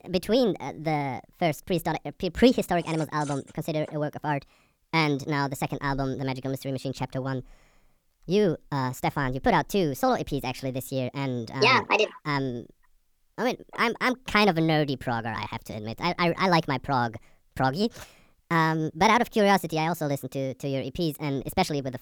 between uh, the first prehistori- pre- prehistoric animals album considered a work of art and now the second album, the Magical Mystery Machine, Chapter One. You, uh, Stefan, you put out two solo EPs actually this year, and um, yeah, I did. Um, I mean, I'm I'm kind of a nerdy progger. I have to admit, I, I, I like my prog, proggy. Um, but out of curiosity, I also listened to to your EPs, and especially with the